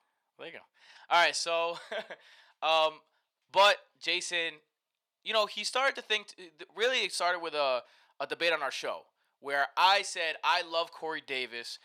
There you go. All right. So, um, but Jason, you know, he started to think, t- th- really, it started with a-, a debate on our show where i said i love corey davis,